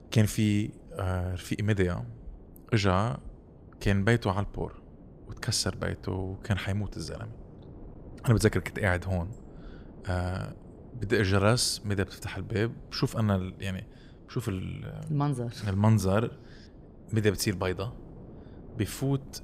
كان في رفيقي ميديا إجا كان بيته على البور وتكسر بيته وكان حيموت الزلمه انا بتذكر كنت قاعد هون بدي الجرس ميديا بتفتح الباب بشوف انا يعني بشوف المنظر المنظر ميديا بتصير بيضة بفوت